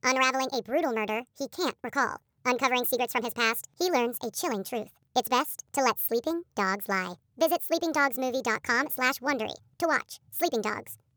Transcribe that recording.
unraveling a brutal murder he can't recall. Uncovering secrets from his past, he learns a chilling truth. It's best to let sleeping dogs lie. Visit sleepingdogsmovie.com slash wondery to watch. Sleeping Dogs.